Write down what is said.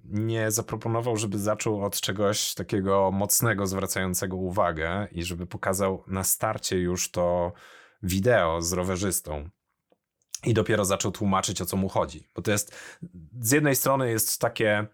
nie zaproponował, żeby zaczął od czegoś takiego mocnego, zwracającego uwagę i żeby pokazał na starcie już to wideo z rowerzystą i dopiero zaczął tłumaczyć, o co mu chodzi. Bo to jest, z jednej strony jest takie,